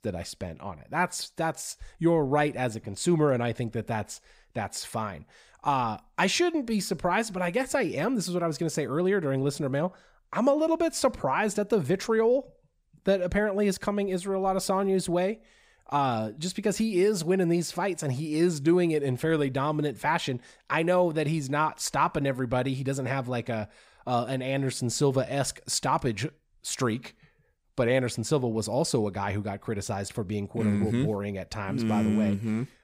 that i spent on it that's that's your right as a consumer and i think that that's that's fine uh, i shouldn't be surprised but i guess i am this is what i was going to say earlier during listener mail i'm a little bit surprised at the vitriol that apparently is coming israel out of way uh, just because he is winning these fights and he is doing it in fairly dominant fashion, I know that he's not stopping everybody. He doesn't have like a uh, an Anderson Silva esque stoppage streak. But Anderson Silva was also a guy who got criticized for being quote unquote mm-hmm. boring at times. Mm-hmm. By the way,